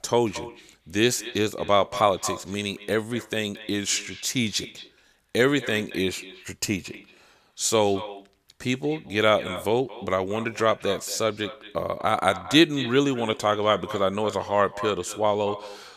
told you this is about politics meaning everything is strategic everything is strategic so People get out and vote, but I want to drop that subject. Uh, I, I didn't really want to talk about it because I know it's a hard pill to swallow,